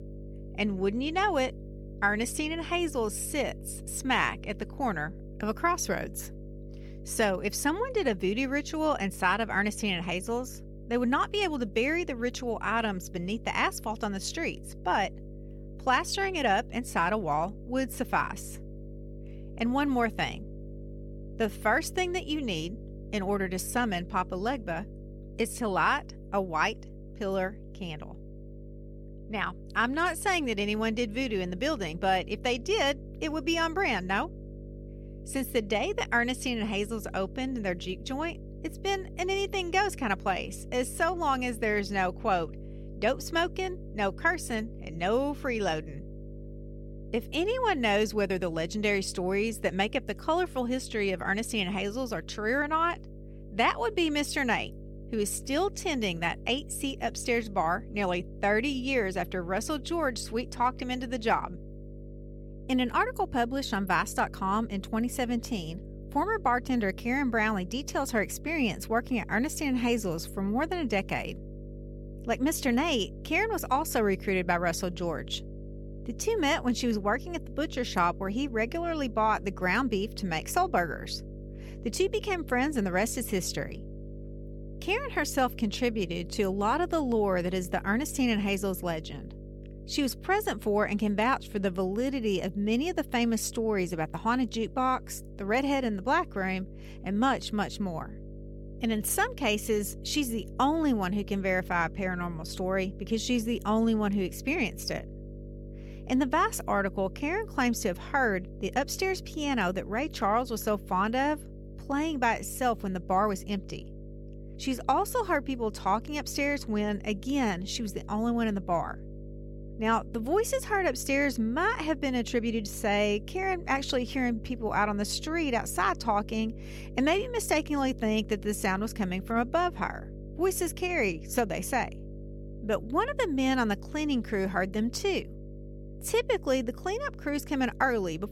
And wouldn't you know it, Ernestine and Hazel's sits smack at the corner of a crossroads. So, if someone did a voodoo ritual inside of Ernestine and Hazel's, they would not be able to bury the ritual items beneath the asphalt on the streets, but plastering it up inside a wall would suffice. And one more thing the first thing that you need in order to summon Papa Legba is to light a white pillar candle. Now, I'm not saying that anyone did voodoo in the building, but if they did, it would be on brand, no? Since the day that Ernestine and Hazel's opened in their juke joint, it's been an anything-goes kind of place, as so long as there's no, quote, dope-smoking, no cursing, and no freeloading. If anyone knows whether the legendary stories that make up the colorful history of Ernestine and Hazel's are true or not, that would be Mr. Nate who is still tending that eight-seat upstairs bar nearly 30 years after Russell George sweet-talked him into the job. In an article published on Vice.com in 2017, former bartender Karen Brownlee details her experience working at Ernestine Hazel's for more than a decade. Like Mr. Nate, Karen was also recruited by Russell George. The two met when she was working at the butcher shop where he regularly bought the ground beef to make soul burgers. The two became friends and the rest is history. Karen herself contributed to a lot of the lore that is the Ernestine and Hazel's legend. She was present for and can vouch for the validity of many of the famous stories about the haunted jukebox, the redhead in the black room, and much, much more. And in some cases, she's the only one who can verify a paranormal story because she's the only one who experienced it. In the vast article, Karen claims to have heard the upstairs piano that Ray Charles was so fond of playing by itself when the bar was empty. She's also heard people talking upstairs when, again, she was the only one in the bar. Now, the voices heard upstairs might have been attributed to, say, Karen actually hearing people out on the street outside talking and maybe mistakenly think that the sound was coming from above her. Voices carry, so they say. But one of the men on the cleaning crew heard them too. Typically, the cleanup crews come in early